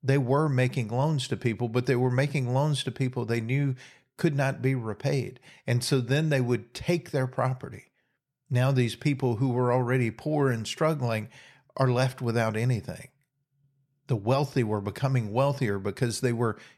They were making loans to people, but they were making loans to people they knew could not be repaid. And so then they would take their property. Now, these people who were already poor and struggling are left without anything. The wealthy were becoming wealthier because they were